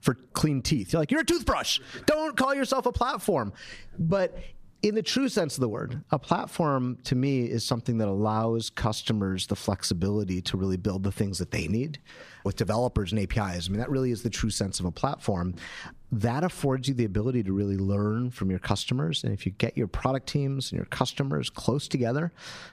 for clean teeth. You're like, you're a toothbrush. Don't call yourself a platform, but. In the true sense of the word, a platform to me is something that allows customers the flexibility to really build the things that they need with developers and APIs. I mean, that really is the true sense of a platform. That affords you the ability to really learn from your customers. And if you get your product teams and your customers close together